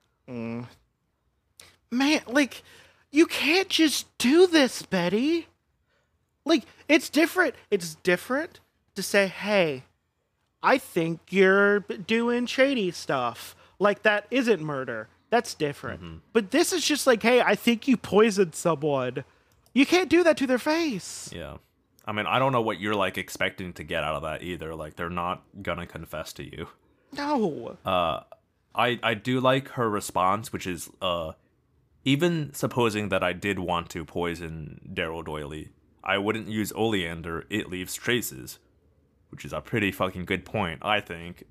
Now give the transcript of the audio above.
mm. Man, like you can't just do this, Betty. Like it's different. It's different to say hey. I think you're doing shady stuff. Like that isn't murder. That's different. Mm-hmm. But this is just like, hey, I think you poisoned someone. You can't do that to their face. Yeah, I mean, I don't know what you're like expecting to get out of that either. Like, they're not gonna confess to you. No. Uh, I I do like her response, which is uh, even supposing that I did want to poison Daryl Doily, I wouldn't use oleander. It leaves traces. Which is a pretty fucking good point, I think.